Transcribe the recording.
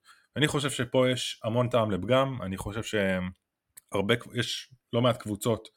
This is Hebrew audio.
אני חושב שפה יש המון טעם לפגם, אני חושב שיש לא מעט קבוצות